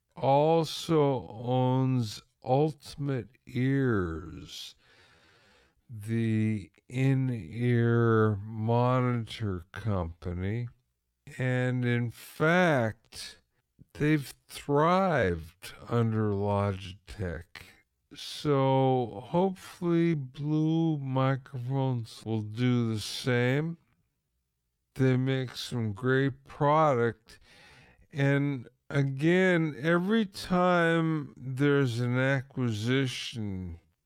also owns Ultimate Ears, the in ear monitor company. And in fact, They've thrived under Logitech. So hopefully, Blue Microphones will do the same. They make some great product. And again, every time there's an acquisition